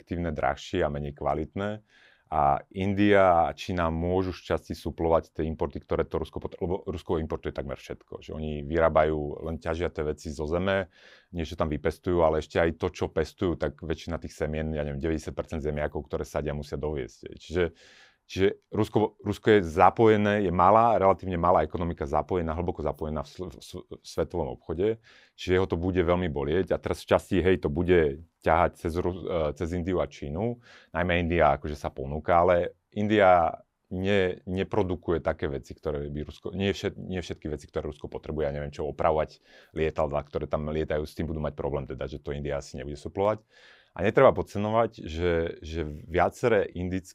drahšie a menej kvalitné. A India a Čína môžu v časti suplovať tie importy, ktoré to Rusko, Rusko importuje takmer všetko. Že oni vyrábajú len ťažia tie veci zo zeme, niečo tam vypestujú, ale ešte aj to, čo pestujú, tak väčšina tých semien, ja neviem, 90% zemiakov, ktoré sadia, musia doviesť. Čiže Čiže Rusko, Rusko je zapojené, je malá, relatívne malá ekonomika zapojená, hlboko zapojená v svetovom obchode, čiže jeho to bude veľmi bolieť a teraz v časti, hej, to bude ťahať cez, cez Indiu a Čínu, najmä India akože sa ponúka, ale India ne, neprodukuje také veci, ktoré by Rusko, nie, všet, nie všetky veci, ktoré Rusko potrebuje, ja neviem čo, opravovať lietadlá, ktoré tam lietajú, s tým budú mať problém, teda, že to India asi nebude suplovať. A netreba podcenovať, že, že viaceré